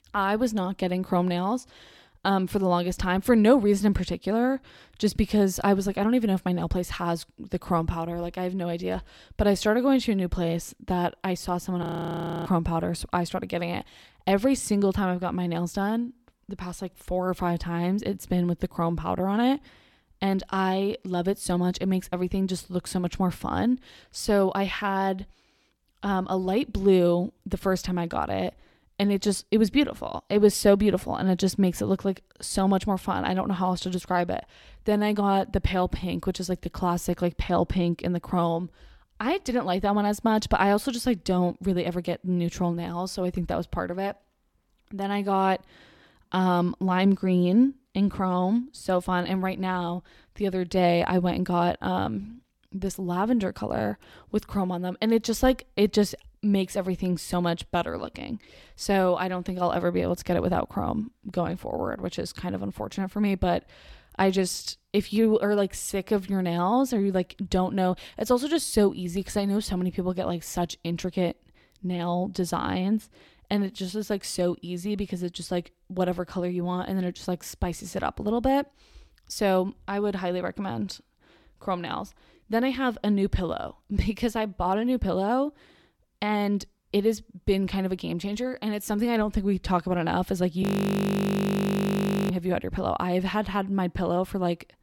I was not getting chrome nails. Um, for the longest time, for no reason in particular, just because I was like, I don't even know if my nail place has the chrome powder. Like, I have no idea. But I started going to a new place that I saw someone chrome powder. So I started getting it. Every single time I've got my nails done, the past like four or five times, it's been with the chrome powder on it. And I love it so much. It makes everything just look so much more fun. So I had um, a light blue the first time I got it. And it just it was beautiful. It was so beautiful. And it just makes it look like so much more fun. I don't know how else to describe it. Then I got the pale pink, which is like the classic like pale pink in the chrome. I didn't like that one as much, but I also just like don't really ever get neutral nails. So I think that was part of it. Then I got, um, lime green in chrome. So fun. And right now, the other day, I went and got um this lavender color with Chrome on them and it just like it just makes everything so much better looking. So I don't think I'll ever be able to get it without Chrome going forward, which is kind of unfortunate for me. but I just if you are like sick of your nails or you like don't know, it's also just so easy because I know so many people get like such intricate nail designs and it just is like so easy because it's just like whatever color you want and then it just like spices it up a little bit. So I would highly recommend Chrome nails. Then I have a new pillow. Because I bought a new pillow and it has been kind of a game changer and it's something I don't think we talk about enough is like you long have you had your pillow? I've had had my pillow for like